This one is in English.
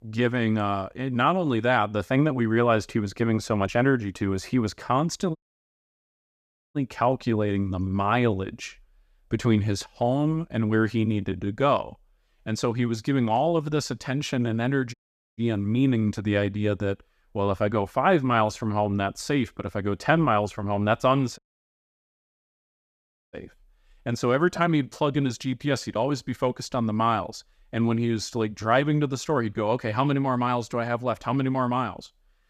giving, uh, not only that, the thing that we realized he was giving so much energy to is he was constantly calculating the mileage between his home and where he needed to go. And so he was giving all of this attention and energy and meaning to the idea that, well, if I go five miles from home, that's safe. But if I go 10 miles from home, that's unsafe. And so every time he'd plug in his GPS, he'd always be focused on the miles. And when he was like driving to the store, he'd go, okay, how many more miles do I have left? How many more miles?